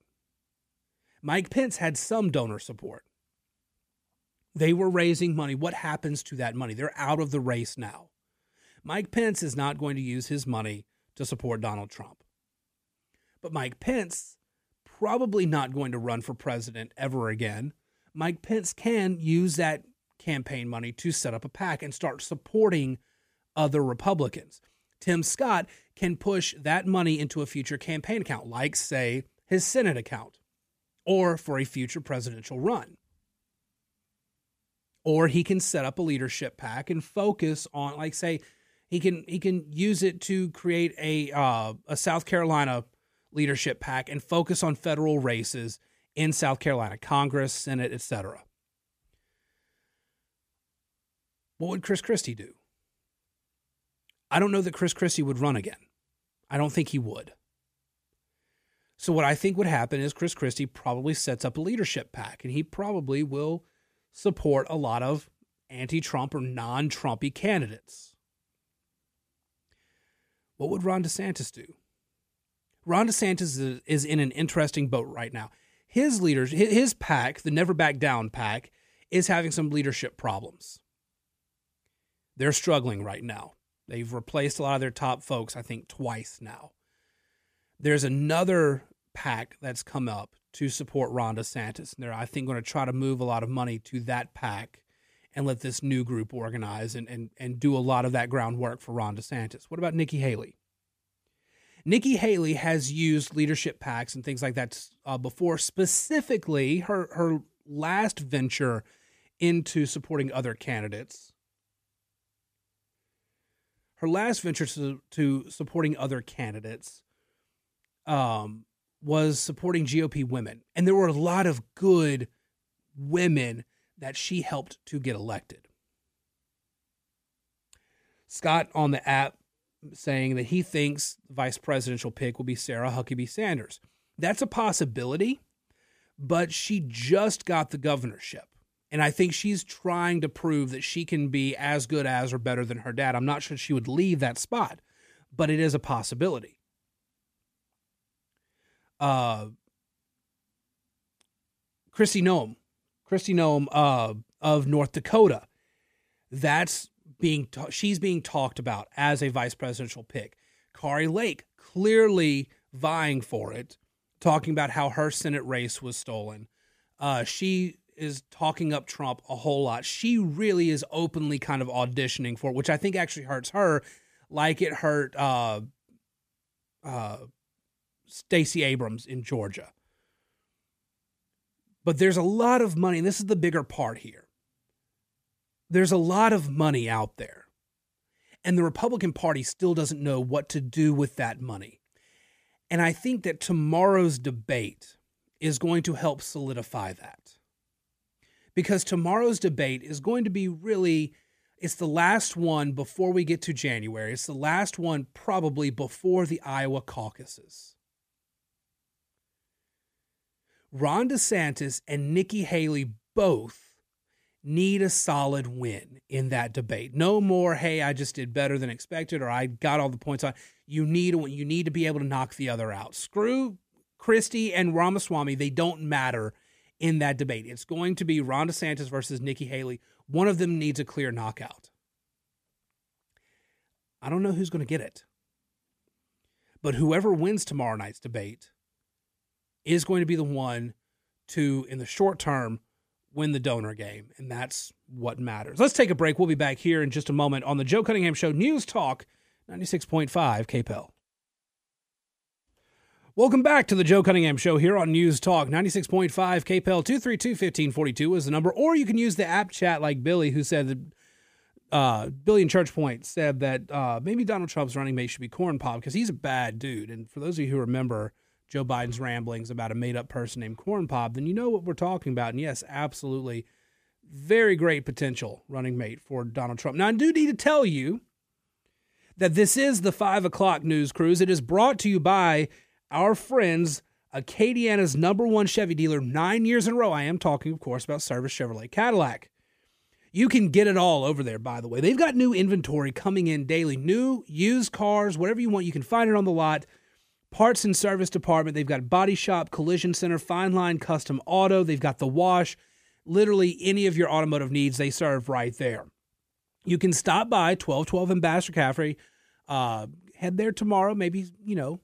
Mike Pence had some donor support. They were raising money. What happens to that money? They're out of the race now. Mike Pence is not going to use his money to support Donald Trump. But Mike Pence probably not going to run for president ever again. Mike Pence can use that campaign money to set up a PAC and start supporting other Republicans. Tim Scott can push that money into a future campaign account, like, say, his Senate account, or for a future presidential run. Or he can set up a leadership pack and focus on, like, say, he can he can use it to create a uh, a South Carolina leadership pack and focus on federal races in South Carolina, Congress, Senate, etc. What would Chris Christie do? I don't know that Chris Christie would run again. I don't think he would. So what I think would happen is Chris Christie probably sets up a leadership pack and he probably will. Support a lot of anti-Trump or non-trumpy candidates. What would Ron DeSantis do? Ron DeSantis is in an interesting boat right now. His leaders, his pack, the Never Back Down pack, is having some leadership problems. They're struggling right now. They've replaced a lot of their top folks, I think, twice now. There's another pack that's come up to support Ronda Santos And they're, I think going to try to move a lot of money to that pack and let this new group organize and, and, and do a lot of that groundwork for Rhonda Santos What about Nikki Haley? Nikki Haley has used leadership packs and things like that uh, before specifically her, her last venture into supporting other candidates. Her last venture to, to supporting other candidates. Um, was supporting gop women and there were a lot of good women that she helped to get elected scott on the app saying that he thinks the vice presidential pick will be sarah huckabee sanders that's a possibility but she just got the governorship and i think she's trying to prove that she can be as good as or better than her dad i'm not sure she would leave that spot but it is a possibility uh Christy Nome, Christy Nome uh of North Dakota that's being ta- she's being talked about as a vice presidential pick Kari Lake clearly vying for it, talking about how her Senate race was stolen uh she is talking up Trump a whole lot. she really is openly kind of auditioning for it, which I think actually hurts her like it hurt uh uh, Stacey Abrams in Georgia. But there's a lot of money, and this is the bigger part here. There's a lot of money out there, and the Republican Party still doesn't know what to do with that money. And I think that tomorrow's debate is going to help solidify that. Because tomorrow's debate is going to be really, it's the last one before we get to January, it's the last one probably before the Iowa caucuses. Ron DeSantis and Nikki Haley both need a solid win in that debate. No more, hey, I just did better than expected, or I got all the points on. You need you need to be able to knock the other out. Screw Christie and Ramaswamy; they don't matter in that debate. It's going to be Ron DeSantis versus Nikki Haley. One of them needs a clear knockout. I don't know who's going to get it, but whoever wins tomorrow night's debate is going to be the one to, in the short term, win the donor game. And that's what matters. Let's take a break. We'll be back here in just a moment on the Joe Cunningham Show News Talk, 96.5 KPL. Welcome back to the Joe Cunningham Show here on News Talk, 96.5 KPL, 232-1542 is the number. Or you can use the app chat like Billy who said that, uh, Billy in Church Point said that uh, maybe Donald Trump's running mate should be Corn Pop because he's a bad dude. And for those of you who remember joe biden's ramblings about a made-up person named corn pop then you know what we're talking about and yes absolutely very great potential running mate for donald trump now i do need to tell you that this is the five o'clock news cruise it is brought to you by our friends acadiana's number one chevy dealer nine years in a row i am talking of course about service chevrolet cadillac you can get it all over there by the way they've got new inventory coming in daily new used cars whatever you want you can find it on the lot Parts and service department. They've got Body Shop, Collision Center, Fine Line Custom Auto. They've got the wash, literally any of your automotive needs, they serve right there. You can stop by 1212 Ambassador Caffrey, uh, head there tomorrow, maybe, you know,